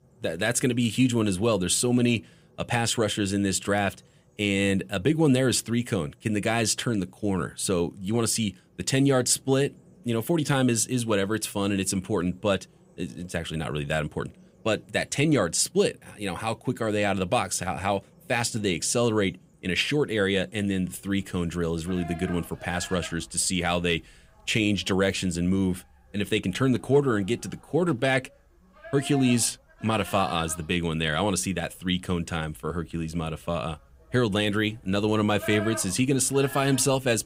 That, that's going to be a huge one as well. There's so many uh, pass rushers in this draft and a big one there is three cone can the guys turn the corner so you want to see the 10 yard split you know 40 time is is whatever it's fun and it's important but it's actually not really that important but that 10 yard split you know how quick are they out of the box how how fast do they accelerate in a short area and then the three cone drill is really the good one for pass rushers to see how they change directions and move and if they can turn the quarter and get to the quarterback Hercules Matafa is the big one there i want to see that three cone time for Hercules Matafa Harold Landry, another one of my favorites, is he going to solidify himself as